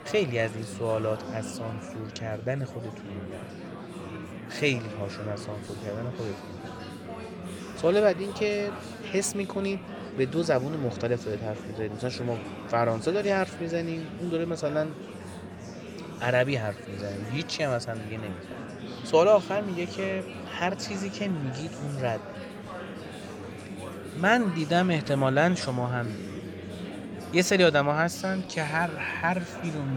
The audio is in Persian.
خیلی از این سوالات از سانسور کردن خودتون میاد خیلی هاشون از سانسور کردن خودتون میاد سوال بعد این که حس میکنید به دو زبان مختلف دارید حرف میزنید مثلا شما فرانسه داری حرف میزنی اون داره مثلا عربی حرف میزنه هیچی هم از هم دیگه نمیفهمه سوال آخر میگه که هر چیزی که میگید اون رد میکنه من دیدم احتمالا شما هم دیدید یه سری آدم ها هستن که هر حرفی رو